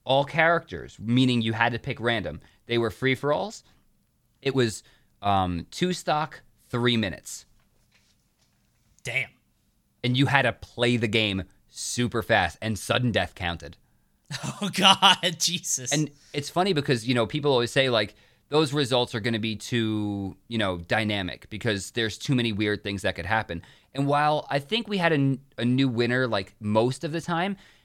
all characters. Meaning you had to pick random. They were free for alls. It was um, two stock, three minutes. Damn. And you had to play the game super fast, and sudden death counted oh god jesus and it's funny because you know people always say like those results are going to be too you know dynamic because there's too many weird things that could happen and while i think we had a, n- a new winner like most of the time